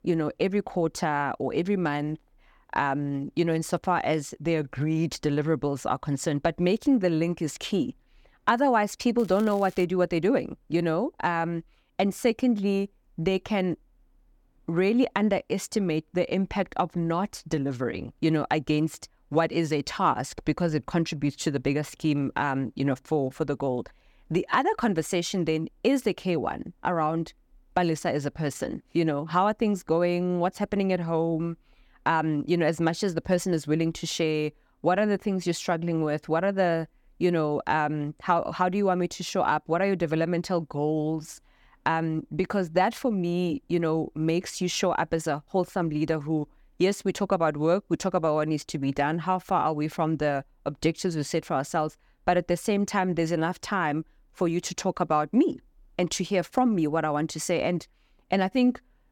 you know, every quarter or every month, um, you know, insofar as their agreed deliverables are concerned. but making the link is key. otherwise, people don't know what they do, what they're doing, you know. Um, and secondly, they can, really underestimate the impact of not delivering you know against what is a task because it contributes to the bigger scheme um you know for for the gold the other conversation then is the k1 around balisa as a person you know how are things going what's happening at home um you know as much as the person is willing to share what are the things you're struggling with what are the you know um how how do you want me to show up what are your developmental goals um, because that for me you know makes you show up as a wholesome leader who yes we talk about work we talk about what needs to be done how far are we from the objectives we set for ourselves but at the same time there's enough time for you to talk about me and to hear from me what I want to say and and I think